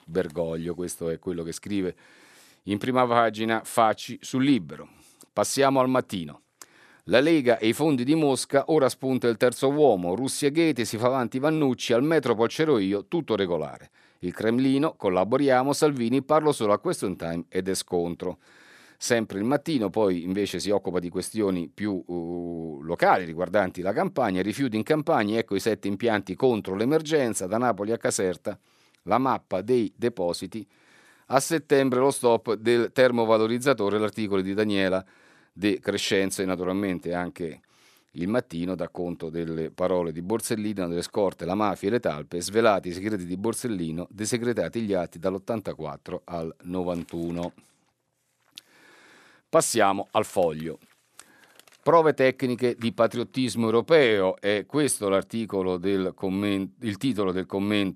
Bergoglio. Questo è quello che scrive in prima pagina Facci sul libero. Passiamo al mattino. La Lega e i fondi di Mosca, ora spunta il terzo uomo. Russia, Gate, si fa avanti Vannucci, al metro poi c'ero io, tutto regolare. Il Cremlino, collaboriamo. Salvini, parlo solo a question time ed è scontro. Sempre il mattino, poi invece si occupa di questioni più uh, locali riguardanti la campagna. Rifiuti in campagna, ecco i sette impianti contro l'emergenza, da Napoli a Caserta, la mappa dei depositi. A settembre lo stop del termovalorizzatore, l'articolo di Daniela. De crescenza e naturalmente anche il mattino, da conto delle parole di Borsellino, delle scorte, la mafia e le talpe, svelati i segreti di Borsellino, desegretati gli atti dall'84 al 91. Passiamo al foglio. Prove tecniche di patriottismo europeo, è questo l'articolo del commento, il titolo del